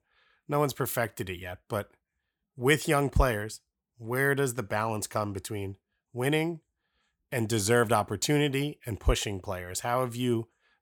no one's perfected it yet, but with young players, where does the balance come between winning and deserved opportunity and pushing players. How have you,